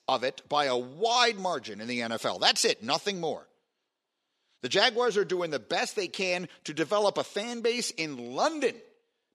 of it by a wide margin in the NFL. That's it, nothing more. The Jaguars are doing the best they can to develop a fan base in London